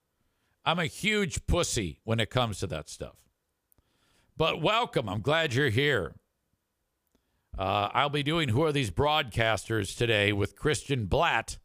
I'm a huge pussy when it comes to that stuff. But welcome. I'm glad you're here. Uh, I'll be doing Who Are These Broadcasters today with Christian Blatt.